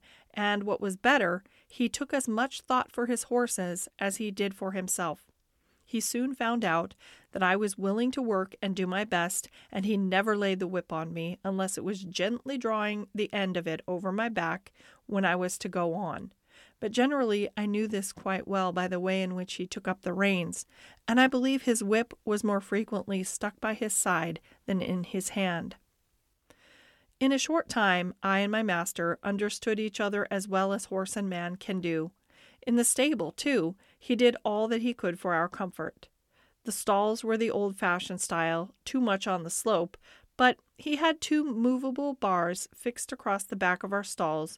and, what was better, he took as much thought for his horses as he did for himself. He soon found out that I was willing to work and do my best, and he never laid the whip on me unless it was gently drawing the end of it over my back when I was to go on. But generally I knew this quite well by the way in which he took up the reins, and I believe his whip was more frequently stuck by his side than in his hand. In a short time I and my master understood each other as well as horse and man can do. In the stable, too, he did all that he could for our comfort. The stalls were the old fashioned style, too much on the slope, but he had two movable bars fixed across the back of our stalls